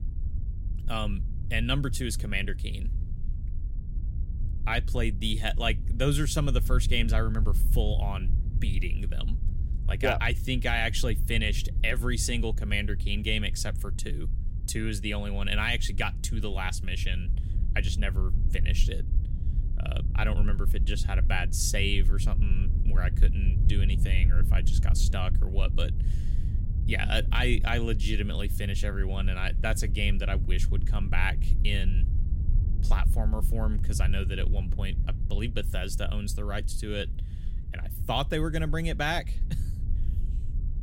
Um, and number two is commander keen i played the like those are some of the first games i remember full on beating them like yeah. I, I think i actually finished every single commander keen game except for two two is the only one and i actually got to the last mission i just never finished it uh, i don't remember if it just had a bad save or something where i couldn't do anything or if i just got stuck or what but yeah I, I legitimately finish everyone and I that's a game that i wish would come back in platformer form because i know that at one point i believe bethesda owns the rights to it and i thought they were going to bring it back